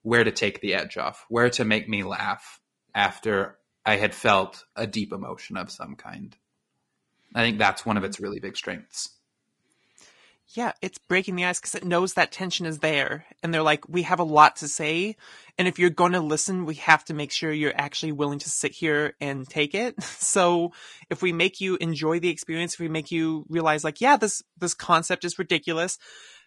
where to take the edge off, where to make me laugh after I had felt a deep emotion of some kind. I think that's one of its really big strengths yeah it's breaking the ice because it knows that tension is there and they're like we have a lot to say and if you're going to listen we have to make sure you're actually willing to sit here and take it so if we make you enjoy the experience if we make you realize like yeah this this concept is ridiculous